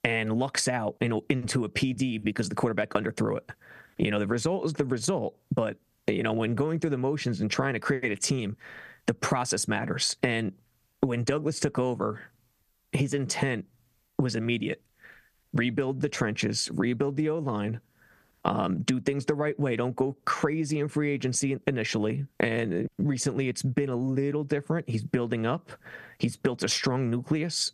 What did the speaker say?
and lucks out in, into a PD because the quarterback underthrew it. You know the result is the result, but you know when going through the motions and trying to create a team, the process matters. And when Douglas took over, his intent was immediate: rebuild the trenches, rebuild the O line, um, do things the right way. Don't go crazy in free agency initially. And recently, it's been a little different. He's building up. He's built a strong nucleus